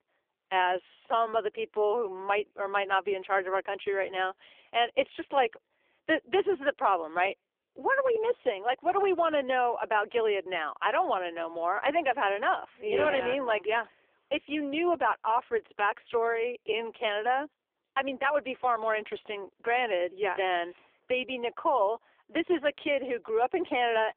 as some of the people who might or might not be in charge of our country right now. And it's just like the, this is the problem, right? what are we missing like what do we want to know about gilead now i don't want to know more i think i've had enough you yeah. know what i mean like yeah if you knew about alfred's backstory in canada i mean that would be far more interesting granted yes. than baby nicole this is a kid who grew up in canada